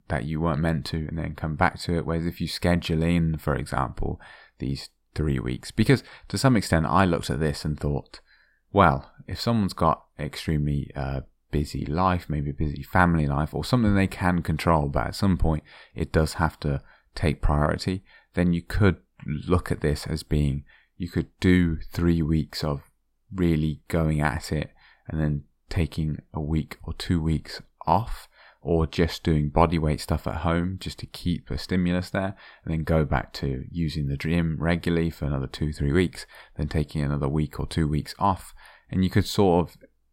that you weren't meant to and then come back to it whereas if you schedule in for example these three weeks because to some extent I looked at this and thought well if someone's got extremely uh, Busy life, maybe a busy family life, or something they can control. But at some point, it does have to take priority. Then you could look at this as being you could do three weeks of really going at it, and then taking a week or two weeks off, or just doing body weight stuff at home just to keep a stimulus there, and then go back to using the dream regularly for another two three weeks, then taking another week or two weeks off, and you could sort of